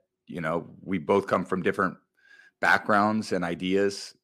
you know, we both come from different backgrounds and ideas,